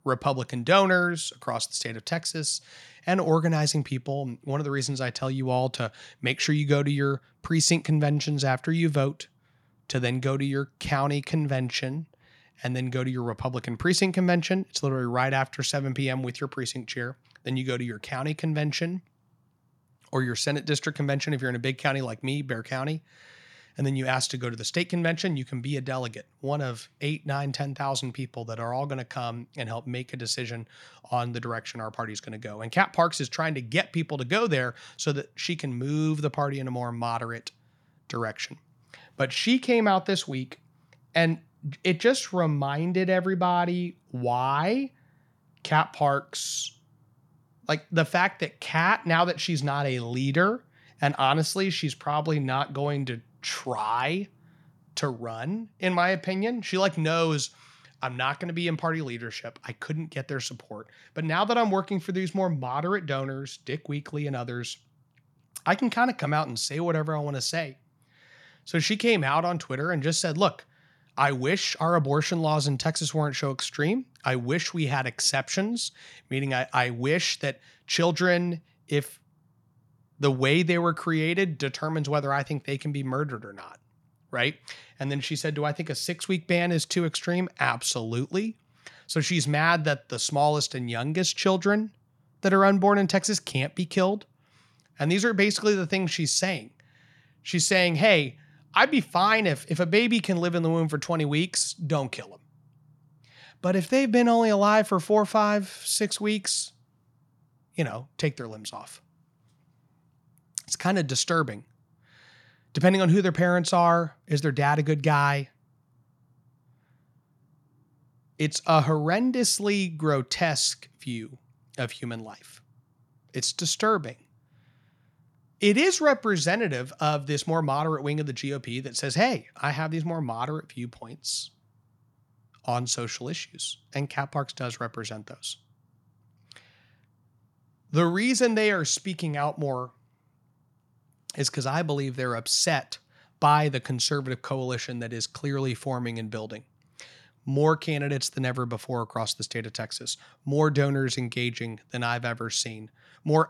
republican donors across the state of texas and organizing people one of the reasons i tell you all to make sure you go to your precinct conventions after you vote to then go to your county convention and then go to your republican precinct convention it's literally right after 7 p.m with your precinct chair then you go to your county convention or your senate district convention if you're in a big county like me bear county and then you ask to go to the state convention, you can be a delegate, one of eight, nine, 10,000 people that are all going to come and help make a decision on the direction our party is going to go. And Kat Parks is trying to get people to go there so that she can move the party in a more moderate direction. But she came out this week and it just reminded everybody why Kat Parks, like the fact that Kat, now that she's not a leader, and honestly, she's probably not going to try to run in my opinion she like knows i'm not going to be in party leadership i couldn't get their support but now that i'm working for these more moderate donors dick weekly and others i can kind of come out and say whatever i want to say so she came out on twitter and just said look i wish our abortion laws in texas weren't so extreme i wish we had exceptions meaning i, I wish that children if the way they were created determines whether i think they can be murdered or not right and then she said do i think a six-week ban is too extreme absolutely so she's mad that the smallest and youngest children that are unborn in texas can't be killed and these are basically the things she's saying she's saying hey i'd be fine if if a baby can live in the womb for 20 weeks don't kill them but if they've been only alive for four five six weeks you know take their limbs off it's kind of disturbing depending on who their parents are is their dad a good guy it's a horrendously grotesque view of human life it's disturbing it is representative of this more moderate wing of the gop that says hey i have these more moderate viewpoints on social issues and cat parks does represent those the reason they are speaking out more is because I believe they're upset by the conservative coalition that is clearly forming and building. More candidates than ever before across the state of Texas, more donors engaging than I've ever seen, more